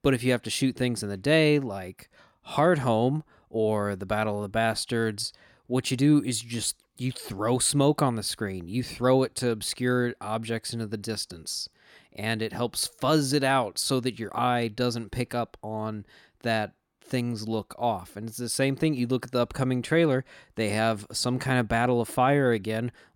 but if you have to shoot things in the day like hard home or the battle of the bastards what you do is you just you throw smoke on the screen you throw it to obscure objects into the distance and it helps fuzz it out so that your eye doesn't pick up on that things look off and it's the same thing you look at the upcoming trailer they have some kind of battle of fire again